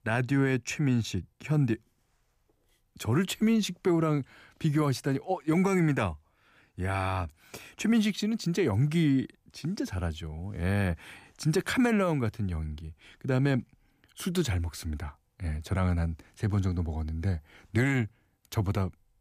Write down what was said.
라디오의 최민식, 현디. 저를 최민식 배우랑 비교하시다니, 어, 영광입니다. 야, 최민식 씨는 진짜 연기, 진짜 잘하죠. 예. 진짜 카멜라온 같은 연기. 그 다음에 술도 잘 먹습니다. 예. 저랑은 한세번 정도 먹었는데 늘 저보다